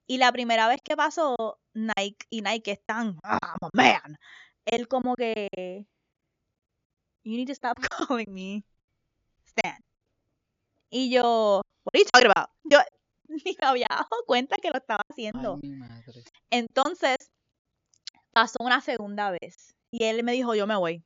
Y la primera vez que pasó, Nike y Nike están, ah, oh, my man. Él, como que. You need to stop calling me Stan. Y yo, what are you talking about? Yo, ni me había dado cuenta que lo estaba haciendo. Ay, mi madre. Entonces. Pasó una segunda vez, y él me dijo, yo me voy,